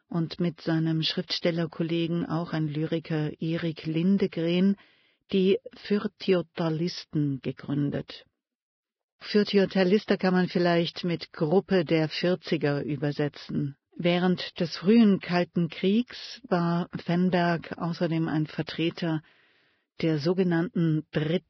und mit seinem Schriftstellerkollegen auch ein Lyriker, Erik Lindegren, die Fürtiotalisten gegründet. Fürtiotalister kann man vielleicht mit Gruppe der Vierziger übersetzen. Während des frühen Kalten Kriegs war Fenberg außerdem ein Vertreter. Der sogenannten